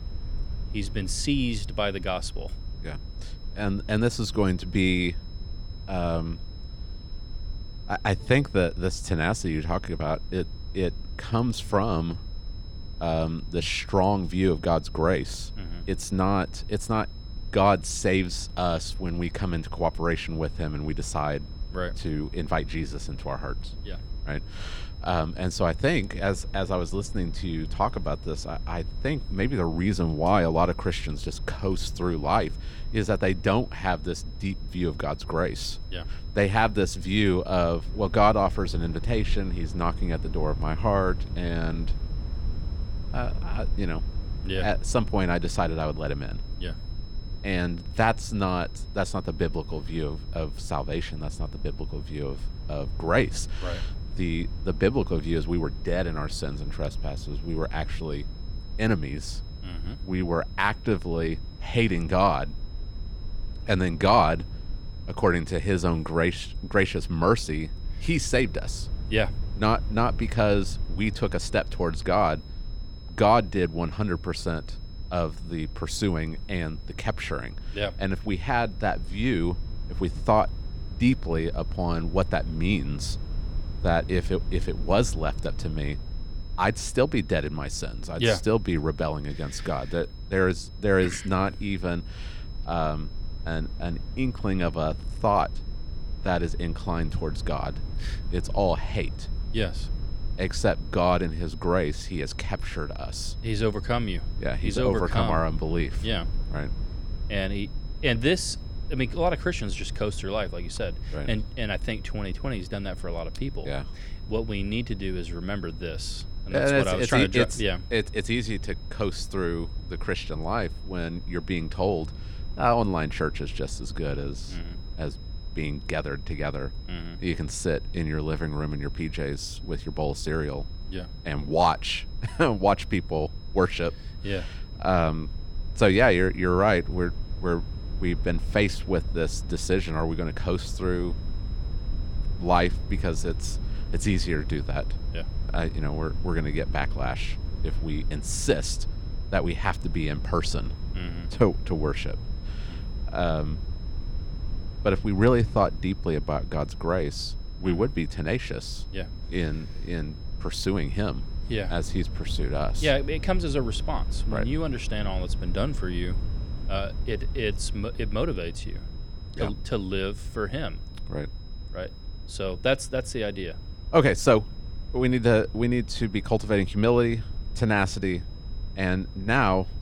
He's been seized by the gospel. Yeah. And and this is going to be um I, I think that this tenacity you're talking about, it it comes from um the strong view of God's grace. Mm-hmm. It's not, it's not God saves us when we come into cooperation with him and we decide Right. To invite Jesus into our hearts. Yeah. Right. Um, and so I think as as I was listening to you talk about this, I, I think maybe the reason why a lot of Christians just coast through life is that they don't have this deep view of God's grace. Yeah. They have this view of, Well, God offers an invitation, He's knocking at the door of my heart, and uh I, you know, yeah, at some point I decided I would let him in. Yeah. And that's not that's not the biblical view of, of salvation that's not the biblical view of of grace right. the the biblical view is we were dead in our sins and trespasses we were actually enemies mm-hmm. we were actively hating God and then God, according to his own grac- gracious mercy, he saved us yeah not not because we took a step towards God God did 100 percent. Of the pursuing and the capturing yeah and if we had that view if we thought deeply upon what that means that if it, if it was left up to me I'd still be dead in my sins I'd yeah. still be rebelling against God that there is there is not even um, an an inkling of a thought that is inclined towards God it's all hate yes except God in his grace he has captured us he's overcome you yeah he's, he's overcome, overcome our unbelief yeah right and He and this i mean a lot of christians just coast through life like you said right. and and i think 2020 has done that for a lot of people yeah what we need to do is remember this and that's and what i was trying e- to dr- it's, yeah it's it's easy to coast through the christian life when you're being told oh, online church is just as good as mm-hmm. as being gathered together mm-hmm. you can sit in your living room in your pjs with your bowl of cereal yeah and watch watch people worship yeah um, so yeah you're you're right we're we're we've been faced with this decision are we going to coast through life because it's it's easier to do that yeah uh, you know we're we're going to get backlash if we insist that we have to be in person mm-hmm. to, to worship mm-hmm. um but if we really thought deeply about God's grace, we would be tenacious yeah. in in pursuing Him yeah. as He's pursued us. Yeah, it comes as a response when right. you understand all that's been done for you. Uh, it it's it motivates you to, yeah. to, to live for Him. Right. Right. So that's that's the idea. Okay. So we need to we need to be cultivating humility, tenacity, and now